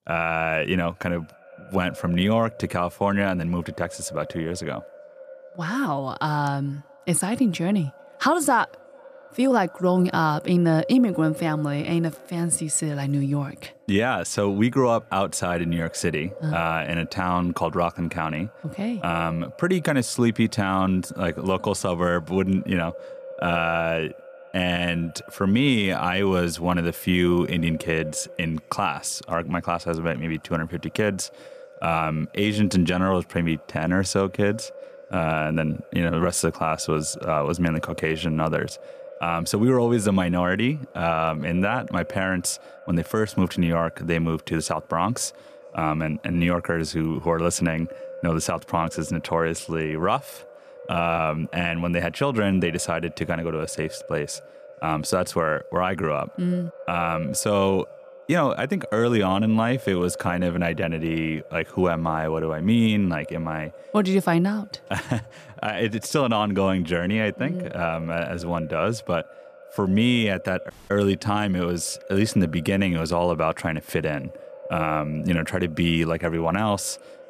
uh, you know, kind of went from New York to California and then moved to Texas about two years ago. Wow. Um, exciting journey. How does that? feel like growing up in an immigrant family in a fancy city like New York? Yeah, so we grew up outside of New York City uh. Uh, in a town called Rockland County. Okay. Um, pretty kind of sleepy town, like local suburb, wouldn't, you know. Uh, and for me, I was one of the few Indian kids in class. Our, my class has about maybe 250 kids. Um, Asians in general is probably 10 or so kids. Uh, and then, you know, the rest of the class was, uh, was mainly Caucasian and others. Um, so we were always a minority um, in that. My parents, when they first moved to New York, they moved to the South Bronx, um, and, and New Yorkers who, who are listening know the South Bronx is notoriously rough. Um, and when they had children, they decided to kind of go to a safe place. Um, so that's where where I grew up. Mm. Um, so. You know, I think early on in life, it was kind of an identity like, "Who am I? What do I mean? Like, am I?" What did you find out? it's still an ongoing journey, I think, mm-hmm. um, as one does. But for me, at that early time, it was at least in the beginning, it was all about trying to fit in. Um, you know, try to be like everyone else.